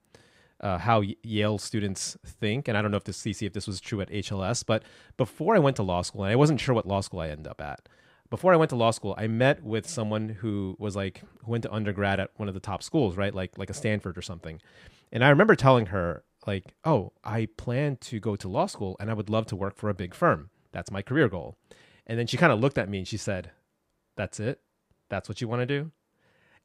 uh, how Yale students think, and I don't know if this see if this was true at HLS, but before I went to law school, and I wasn't sure what law school I ended up at, before I went to law school, I met with someone who was like who went to undergrad at one of the top schools, right? like like a Stanford or something. And I remember telling her, like, "Oh, I plan to go to law school and I would love to work for a big firm. That's my career goal." And then she kind of looked at me and she said, "That's it." That's what you want to do.